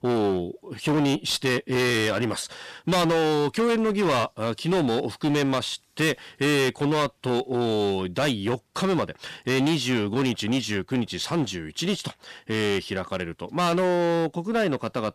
を表にして、えー、あります。まああの共演の儀は昨日も含めまし。でえー、このあと第4日目まで、えー、25日、29日、31日と、えー、開かれると、まああのー、国内の方